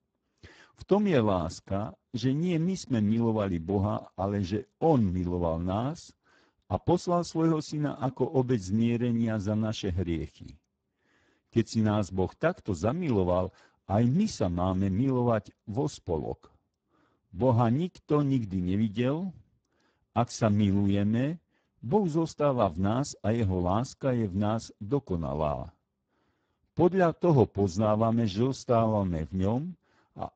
v tom je láska, že nie my sme milovali Boha, ale že On miloval nás a poslal svojho syna ako obec zmierenia za naše hriechy. Keď si nás Boh takto zamiloval, aj my sa máme milovať vo spolok. Boha nikto nikdy nevidel. Ak sa milujeme, Boh zostáva v nás a jeho láska je v nás dokonalá. Podľa toho poznávame, že zostávame v ňom a